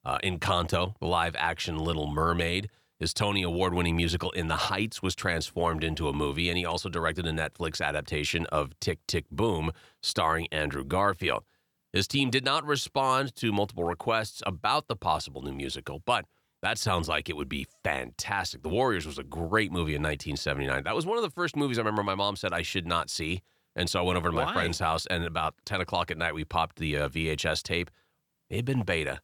uh, Encanto, the live-action Little Mermaid, his Tony award-winning musical in the Heights was transformed into a movie, and he also directed a Netflix adaptation of Tick, Tick Boom starring Andrew Garfield. His team did not respond to multiple requests about the possible new musical, but that sounds like it would be fantastic. The Warriors was a great movie in 1979. That was one of the first movies I remember my mom said I should not see. And so I went over to my Why? friend's house, and about 10 o'clock at night, we popped the uh, VHS tape, it had been beta,